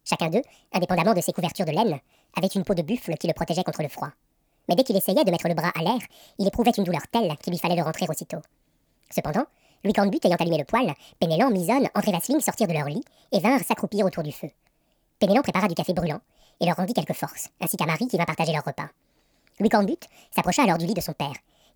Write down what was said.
Chacun d'eux, indépendamment de ses couvertures de laine, avait une peau de buffle qui le protégeait contre le froid. Mais dès qu'il essayait de mettre le bras à l'air, il éprouvait une douleur telle qu'il lui fallait le rentrer aussitôt. Cependant, Louis Cornbut ayant allumé le poêle, Pénélan, Misonne, André vasling sortirent de leur lit et vinrent s'accroupir autour du feu. Pénélan prépara du café brûlant et leur rendit quelque force, ainsi qu'à Marie qui vint partager leur repas. Louis Cornbut s'approcha alors du lit de son père,